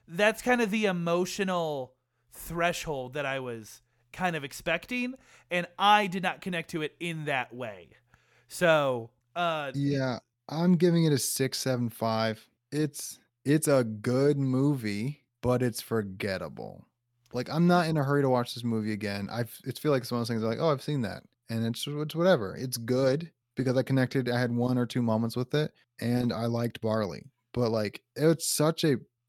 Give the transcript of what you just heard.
That's kind of the emotional threshold that I was kind of expecting and i did not connect to it in that way so uh yeah i'm giving it a 6.75 it's it's a good movie but it's forgettable like i'm not in a hurry to watch this movie again i feel like some of those things are like, oh i've seen that and it's, it's whatever it's good because i connected i had one or two moments with it and i liked barley but like it's such a